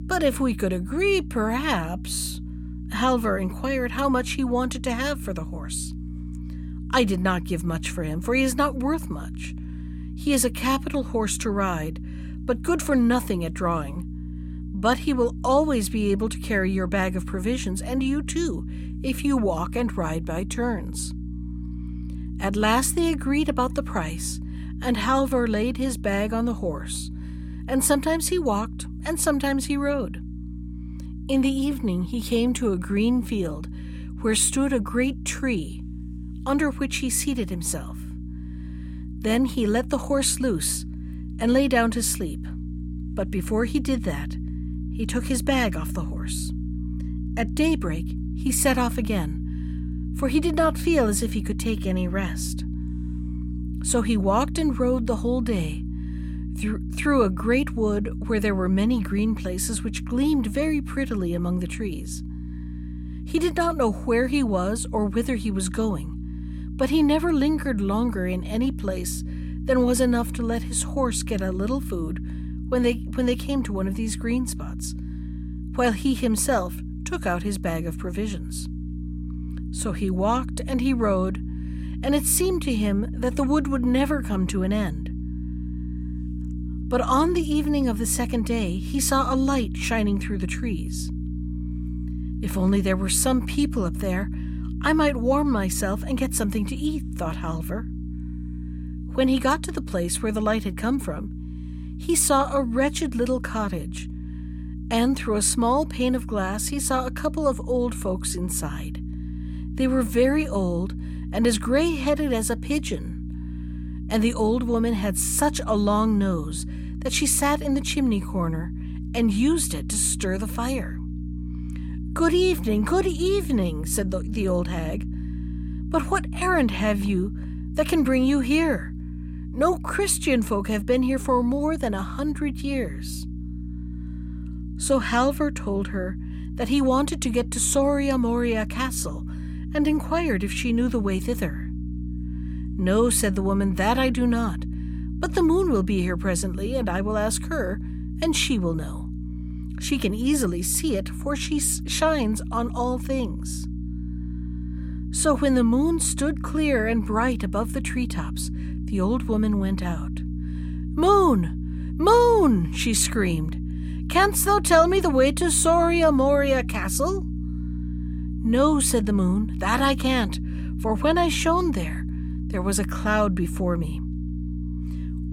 but if we could agree perhaps. halvor inquired how much he wanted to have for the horse i did not give much for him for he is not worth much he is a capital horse to ride but good for nothing at drawing but he will always be able to carry your bag of provisions and you too if you walk and ride by turns at last they agreed about the price and halvor laid his bag on the horse and sometimes he walked and sometimes he rode. in the evening he came to a green field where stood a great tree under which he seated himself then he let the horse loose and lay down to sleep but before he did that. He took his bag off the horse. At daybreak he set off again, for he did not feel as if he could take any rest. So he walked and rode the whole day, through a great wood, where there were many green places which gleamed very prettily among the trees. He did not know where he was or whither he was going, but he never lingered longer in any place than was enough to let his horse get a little food. When they, when they came to one of these green spots while he himself took out his bag of provisions so he walked and he rode and it seemed to him that the wood would never come to an end but on the evening of the second day he saw a light shining through the trees. if only there were some people up there i might warm myself and get something to eat thought halvor when he got to the place where the light had come from. He saw a wretched little cottage and through a small pane of glass he saw a couple of old folks inside. They were very old and as grey-headed as a pigeon, and the old woman had such a long nose that she sat in the chimney corner and used it to stir the fire. "Good evening, good evening," said the, the old hag. "But what errand have you that can bring you here?" No Christian folk have been here for more than a hundred years, so Halvor told her that he wanted to get to Soria Moria Castle and inquired if she knew the way thither. No, said the woman that I do not, but the moon will be here presently, and I will ask her, and she will know. She can easily see it, for she shines on all things so when the moon stood clear and bright above the tree tops the old woman went out moon moon she screamed canst thou tell me the way to soria moria castle. no said the moon that i can't for when i shone there there was a cloud before me